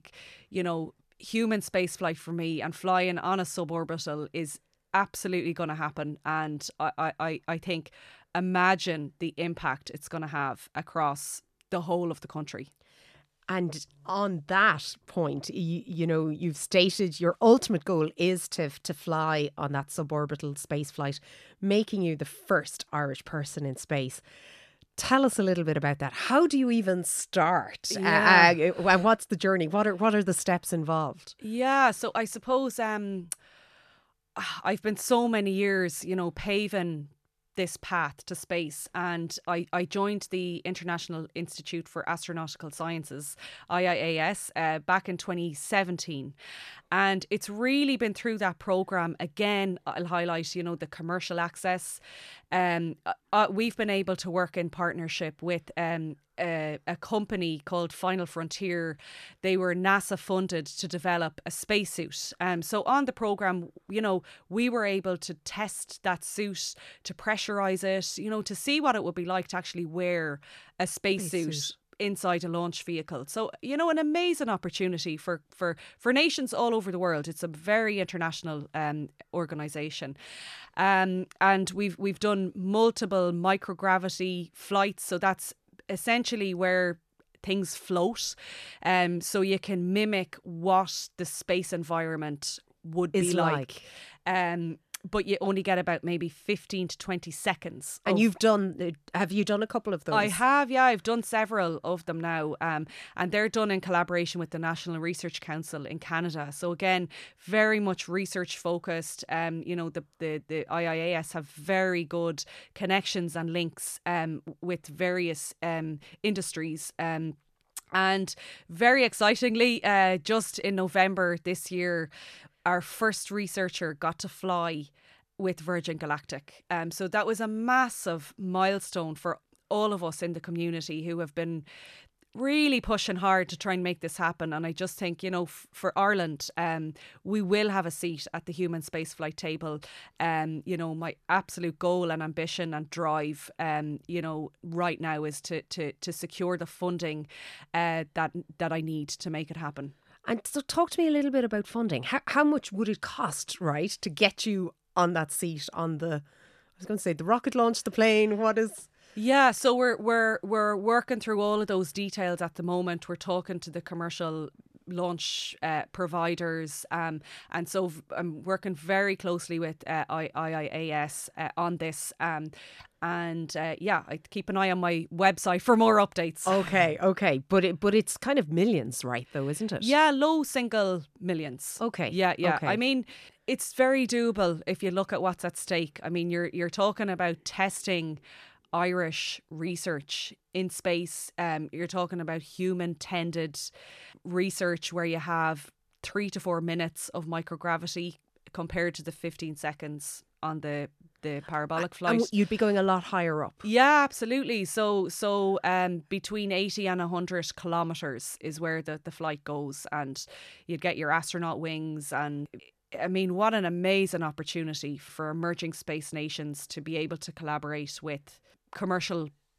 you know human spaceflight for me and flying on a suborbital is absolutely going to happen and I, I I think imagine the impact it's going to have across the whole of the country. And on that point, you, you know, you've stated your ultimate goal is to, to fly on that suborbital spaceflight, making you the first Irish person in space. Tell us a little bit about that. How do you even start, yeah. uh, what's the journey? What are what are the steps involved? Yeah, so I suppose um, I've been so many years, you know, paving this path to space. And I, I joined the International Institute for Astronautical Sciences, IIAS, uh, back in 2017. And it's really been through that programme. Again, I'll highlight, you know, the commercial access. And um, uh, we've been able to work in partnership with um, a company called Final Frontier. They were NASA funded to develop a spacesuit, and um, so on the program, you know, we were able to test that suit to pressurize it, you know, to see what it would be like to actually wear a spacesuit space suit. inside a launch vehicle. So, you know, an amazing opportunity for for for nations all over the world. It's a very international um, organization, um, and we've we've done multiple microgravity flights. So that's essentially where things float and um, so you can mimic what the space environment would is be like and like. um, but you only get about maybe 15 to 20 seconds and you've done have you done a couple of those i have yeah i've done several of them now um and they're done in collaboration with the national research council in canada so again very much research focused um you know the the the IIAS have very good connections and links um with various um industries um and very excitingly uh just in november this year our first researcher got to fly with Virgin Galactic. And um, so that was a massive milestone for all of us in the community who have been really pushing hard to try and make this happen. And I just think, you know, f- for Ireland, um, we will have a seat at the human spaceflight table. And, um, you know, my absolute goal and ambition and drive, um, you know, right now is to, to, to secure the funding uh, that, that I need to make it happen. And so talk to me a little bit about funding. How how much would it cost, right, to get you on that seat on the I was going to say the rocket launch the plane. What is yeah, so we're we're we're working through all of those details at the moment. We're talking to the commercial launch uh, providers um, and so v- I'm working very closely with uh, IIAS uh, on this um, and uh, yeah, i keep an eye on my website for more updates. Okay, okay. But it but it's kind of millions right though, isn't it? Yeah, low single millions. Okay. Yeah, yeah. Okay. I mean, it's very doable if you look at what's at stake. I mean, you're you're talking about testing Irish research in space. Um, you're talking about human tended research where you have three to four minutes of microgravity compared to the fifteen seconds on the the parabolic flight. And you'd be going a lot higher up. Yeah, absolutely. So, so um, between eighty and hundred kilometers is where the the flight goes, and you'd get your astronaut wings. And I mean, what an amazing opportunity for emerging space nations to be able to collaborate with commercial